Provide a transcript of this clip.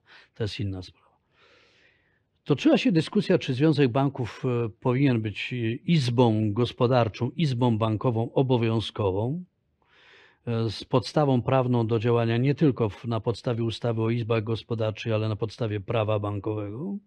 to jest inna sprawa. Toczyła się dyskusja, czy Związek Banków powinien być Izbą Gospodarczą, Izbą Bankową Obowiązkową. Z podstawą prawną do działania nie tylko na podstawie ustawy o izbach gospodarczych, ale na podstawie prawa bankowego,